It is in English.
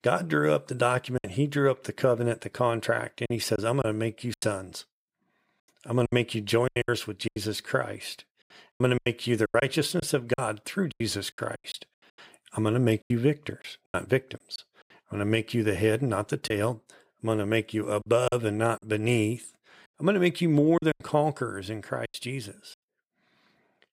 God drew up the document. He drew up the covenant, the contract, and he says, I'm going to make you sons. I'm going to make you joint heirs with Jesus Christ. I'm going to make you the righteousness of God through Jesus Christ. I'm going to make you victors, not victims. I'm going to make you the head, and not the tail. I'm going to make you above and not beneath. I'm going to make you more than conquerors in Christ Jesus.